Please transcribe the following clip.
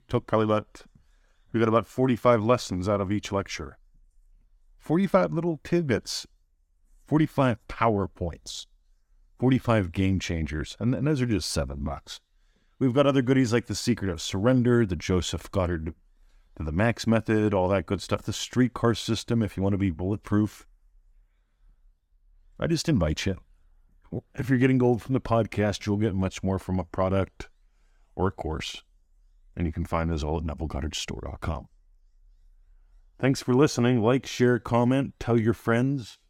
took probably about, we got about 45 lessons out of each lecture. 45 little tidbits, 45 PowerPoints, 45 game changers, and, and those are just seven bucks. We've got other goodies like the secret of surrender, the Joseph Goddard to the max method, all that good stuff, the streetcar system if you want to be bulletproof. I just invite you if you're getting gold from the podcast, you'll get much more from a product or a course. And you can find us all at nevillegottagestore.com. Thanks for listening. Like, share, comment, tell your friends,